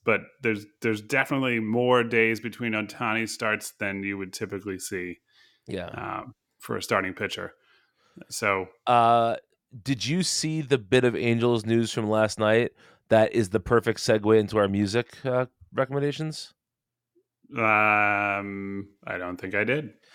but there's there's definitely more days between ontani starts than you would typically see yeah uh, for a starting pitcher so uh did you see the bit of angels news from last night that is the perfect segue into our music uh recommendations um i don't think i did